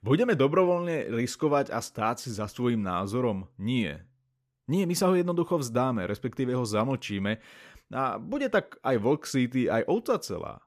Budeme dobrovoľne riskovať a stáť si za svojim názorom? Nie. Nie, my sa ho jednoducho vzdáme, respektíve ho zamočíme a bude tak aj Vox City, aj Ovca celá.